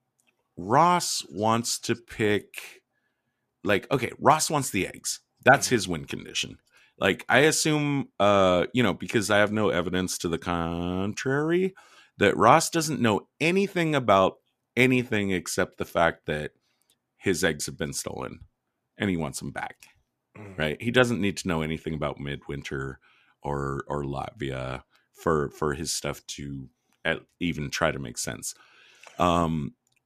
Ross wants to pick like okay Ross wants the eggs that's mm-hmm. his win condition like i assume uh you know because i have no evidence to the contrary that Ross doesn't know anything about anything except the fact that his eggs have been stolen and he wants them back mm-hmm. right he doesn't need to know anything about midwinter or, or Latvia for, for his stuff to even try to make sense. Um,